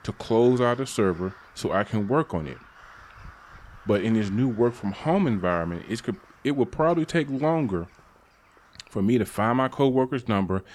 to close out a server so I can work on it. But in this new work from home environment, it, could, it will probably take longer for me to find my coworker's number